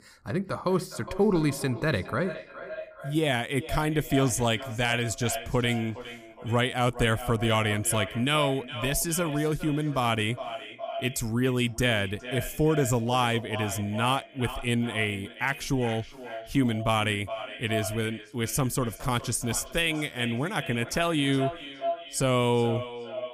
i think the hosts are totally synthetic right yeah it kind of feels like that is just putting right out there for the audience like no this is a real human body it's really dead if ford is alive it is not within a actual human body it is with with some sort of consciousness thing and we're not going to tell you so